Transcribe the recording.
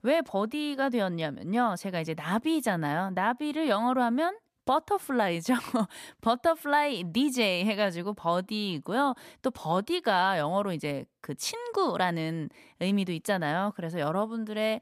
왜 버디가 되었냐면요. 제가 이제 나비잖아요. 나비를 영어로 하면 버터플라이죠. 버터플라이 DJ 해가지고 버디이고요. 또 버디가 영어로 이제 그 친구라는 의미도 있잖아요. 그래서 여러분들의